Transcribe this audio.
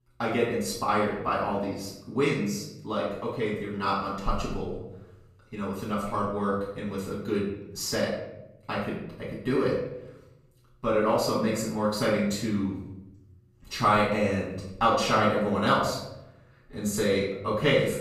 i get inspired by all these wins like okay they're not untouchable you know with enough hard work and with a good set i could i could do it but it also makes it more exciting to try and outshine everyone else and say okay if,